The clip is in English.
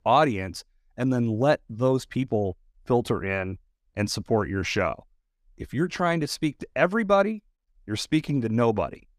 audience and then let those people filter in and support your show. If you're trying to speak to everybody, you're speaking to nobody.